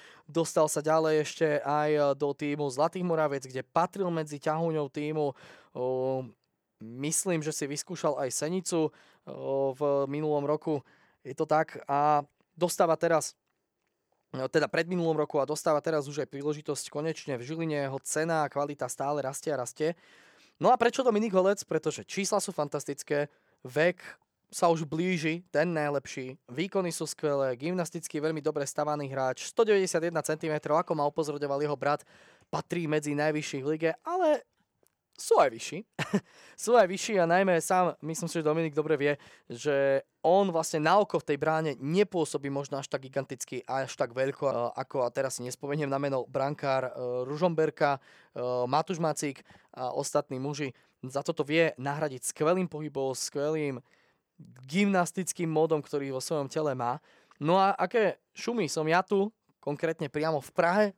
dostal sa ďalej ešte aj do týmu Zlatých Moravec, kde patril medzi ťahuňou týmu o, Myslím, že si vyskúšal aj Senicu o, v minulom roku. Je to tak. A dostáva teraz, teda pred minulom roku a dostáva teraz už aj príležitosť konečne v Žiline. Jeho cena a kvalita stále rastie a rastie. No a prečo Dominik Holec? Pretože čísla sú fantastické vek sa už blíži, ten najlepší. Výkony sú skvelé, gymnasticky veľmi dobre stavaný hráč, 191 cm, ako ma upozorňoval jeho brat, patrí medzi najvyšších v lige, ale sú aj, vyšší. Sú aj vyšší a najmä sám, myslím si, že Dominik dobre vie, že on vlastne na oko v tej bráne nepôsobí možno až tak giganticky a až tak veľko ako, a teraz si nespomeniem na meno, brankár Ružomberka, Matuš Macík a ostatní muži za toto vie nahradiť skvelým pohybom, skvelým gymnastickým módom, ktorý vo svojom tele má. No a aké šumy som ja tu, konkrétne priamo v Prahe,